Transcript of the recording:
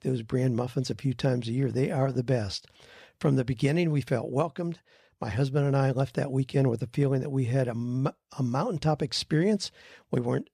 those brand muffins a few times a year, they are the best. From the beginning, we felt welcomed. My husband and I left that weekend with a feeling that we had a, a mountaintop experience. We weren't